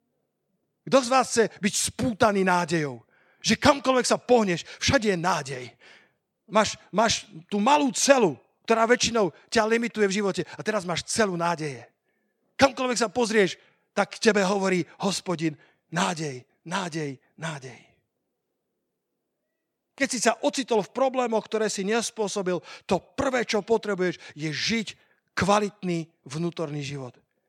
Kto z vás chce byť spútaný nádejou? Že kamkoľvek sa pohneš, všade je nádej. Máš, máš tú malú celu, ktorá väčšinou ťa limituje v živote. A teraz máš celú nádeje. Kamkoľvek sa pozrieš, tak k tebe hovorí hospodin nádej, nádej, nádej. Keď si sa ocitol v problémoch, ktoré si nespôsobil, to prvé, čo potrebuješ, je žiť kvalitný vnútorný život.